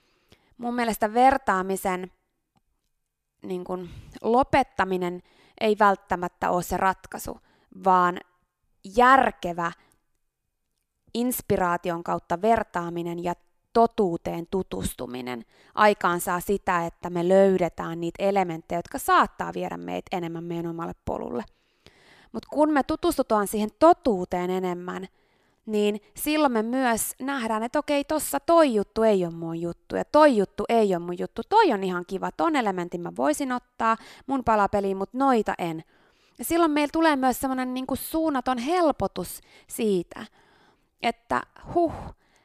Mun mielestä vertaamisen niin kun, lopettaminen ei välttämättä ole se ratkaisu, vaan järkevä inspiraation kautta vertaaminen ja totuuteen tutustuminen. Aikaan saa sitä, että me löydetään niitä elementtejä, jotka saattaa viedä meitä enemmän meidän polulle. Mutta kun me tutustutaan siihen totuuteen enemmän, niin silloin me myös nähdään, että okei, tossa toi juttu ei ole mun juttu, ja toi juttu ei ole mun juttu, toi on ihan kiva, ton elementin mä voisin ottaa mun palapeliin, mutta noita en. Ja silloin meillä tulee myös semmoinen niinku suunnaton helpotus siitä, että huh,